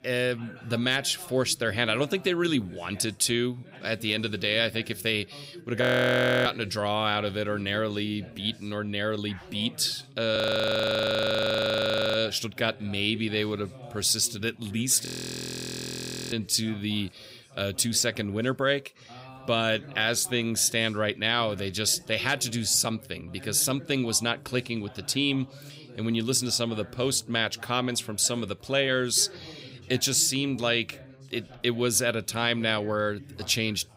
Um, the match forced their hand. I don't think they really wanted to at the end of the day. I think if they would have gotten a draw out of it or narrowly beaten or narrowly beat uh, Stuttgart, maybe they would have persisted at least into the uh, two second winter break. But as things stand right now, they just they had to do something because something was not clicking with the team. And when you listen to some of the post match comments from some of the players, it just seemed like it it was at a time now where a change